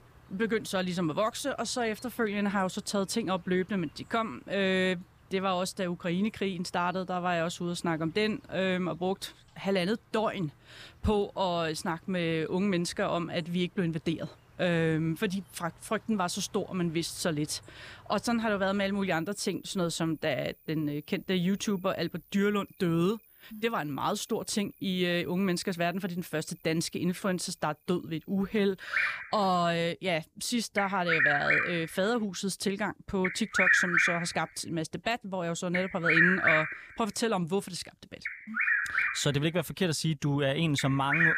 begyndte så ligesom at vokse, og så efterfølgende har jeg jo så taget ting op løbende, men de kom. Det var også da Ukrainekrigen startede, der var jeg også ude og snakke om den, og brugt halvandet døgn på at snakke med unge mennesker om, at vi ikke blev invaderet. Fordi frygten var så stor, og man vidste så lidt. Og sådan har det jo været med alle mulige andre ting, sådan noget som da den kendte youtuber Albert Dyrlund døde, det var en meget stor ting i uh, unge menneskers verden for den første danske influencer er død ved et uheld. Og uh, ja, sidst der har det været uh, faderhusets tilgang på TikTok som så har skabt en masse debat, hvor jeg også netop har været inde og prøve at fortælle om hvorfor det skabte debat. Så det vil ikke være forkert at sige, at du er en som mange